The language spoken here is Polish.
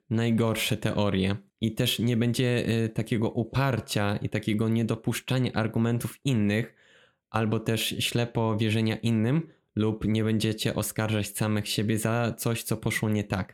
najgorsze teorie, i też nie będzie y, takiego uparcia i takiego niedopuszczania argumentów innych, albo też ślepo wierzenia innym, lub nie będziecie oskarżać samych siebie za coś, co poszło nie tak.